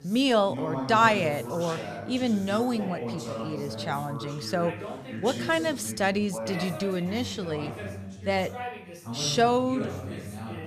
meal or diet or even knowing what people eat is challenging so what kind of studies did you do initially that showed